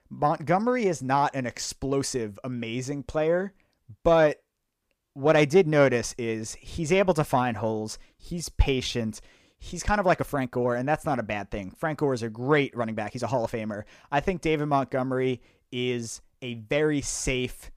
Montgomery is not an explosive, amazing player, but what I did notice is he's able to find holes, he's patient. He's kind of like a Frank Gore and that's not a bad thing. Frank Gore is a great running back. He's a Hall of Famer. I think David Montgomery is a very safe